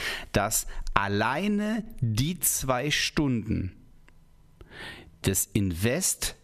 dass alleine die zwei stunden des invest